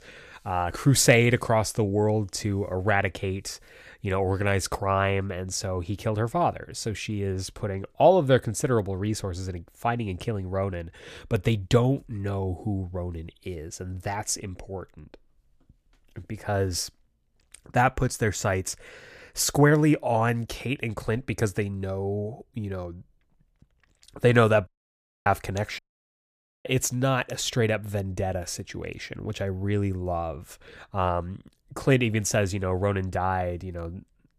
uh, crusade across the world to eradicate, you know, organized crime. And so he killed her father. So she is putting all of their considerable resources in fighting and killing Ronan, but they don't know who Ronan is. And that's important because that puts their sights squarely on Kate and Clint because they know, you know, they know that both have connections, it's not a straight up vendetta situation, which I really love. Um, Clint even says, you know, Ronan died, you know,